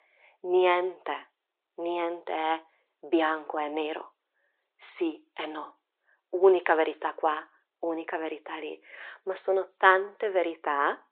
Niente, niente è bianco e nero, sì e no, unica verità qua, unica verità lì, ma sono tante verità